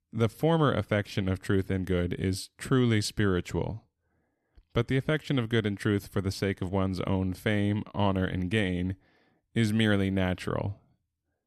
The former affection of truth and good is truly spiritual, but the affection of good and truth for the sake of one's own fame, honor, and gain is merely natural.